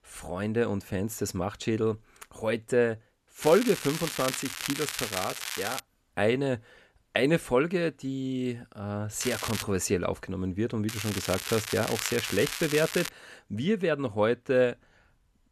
Freunde und Fans des Machtschädel. Heute Folge 25 Thielers Verrat. Ja, eine, eine Folge, die äh, sehr kontroversiell aufgenommen wird und wie du schon gesagt hast, ja, auch sehr schlecht bewertet. Wir werden heute...